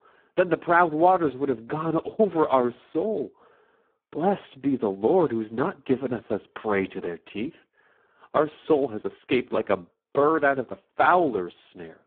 Then the proud waters would have gone over our soul. Blessed be the Lord who has not given us as prey to their teeth. Our soul has escaped like a bird out of the fowler's snare.